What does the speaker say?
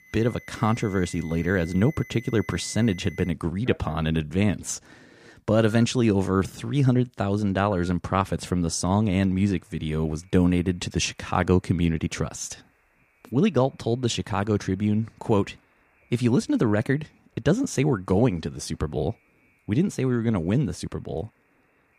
bit of a controversy later, as no particular percentage had been agreed upon in advance. But eventually over three hundred thousand dollars in profits from the song and music video was donated to the Chicago Community Trust. Willie Gulp told the Chicago Tribune, quote, If you listen to the record, it doesn't say we're going to the Super Bowl. We didn't say we were gonna win the Super Bowl.